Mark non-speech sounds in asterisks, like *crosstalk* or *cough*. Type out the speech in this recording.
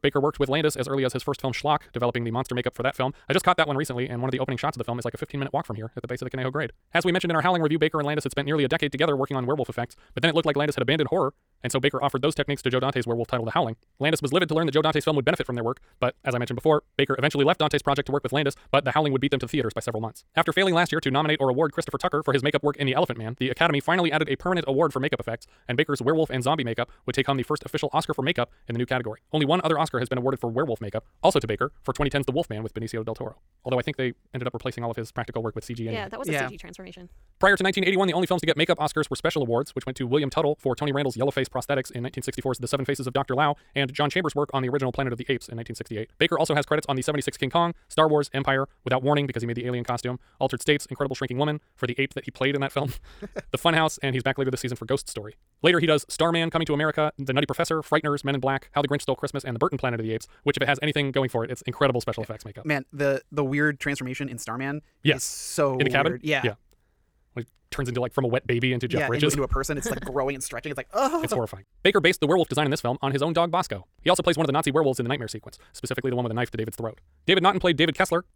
Baker worked with Landis as early as his first film Schlock, developing the monster makeup for that film. I just caught that one recently, and one of the opening shots of the film is like a 15 minute walk from here at the base of the Conejo Grade. As we mentioned in our Howling review, Baker and Landis had spent nearly a decade together working on werewolf effects, but then it looked like Landis had abandoned horror, and so Baker offered those techniques to Joe Dante's werewolf title The Howling. Landis was livid to learn that Joe Dante's film would benefit from their work, but, as I mentioned before, Baker eventually left Dante's project to work with Landis, but the Howling would beat them to the theaters by several months. After failing last year to nominate or award Christopher Tucker for his makeup work in The Elephant Man, the Academy finally added a permanent award for makeup effects, and Baker's Werewolf and Zombie Makeup would take home the first official Oscar for makeup in the new category. Only one other Oscar has been awarded for werewolf makeup. Also, to Baker for 2010's The Wolfman with Benicio del Toro. Although I think they ended up replacing all of his practical work with CG anyway. Yeah, that was a yeah. CG transformation. Prior to 1981, the only films to get makeup Oscars were special awards, which went to William Tuttle for Tony Randall's Yellow Face Prosthetics in 1964's The Seven Faces of Dr. Lau and John Chambers' work on the original Planet of the Apes in 1968. Baker also has credits on The 76 King Kong, Star Wars, Empire. Without warning because he made the alien costume. Altered States, Incredible Shrinking Woman for the Ape that he played in that film. *laughs* the Funhouse, and he's back later this season for Ghost Story. Later he does Starman Coming to America, The Nutty Professor, Frighteners, Men in Black, How the Grinch Stole Christmas, and The Burton Planet of the Apes, which if it has anything going for it, it's incredible special yeah. effects makeup. Man, the the weird transformation in Starman yes. is so in the weird. cabin. Yeah. yeah. Turns into like from a wet baby into Jeff yeah, Bridges into, into a person. It's like *laughs* growing and stretching. It's like oh, it's horrifying. Baker based the werewolf design in this film on his own dog Bosco. He also plays one of the Nazi werewolves in the nightmare sequence, specifically the one with a knife to David's throat. David Naughton played David Kessler.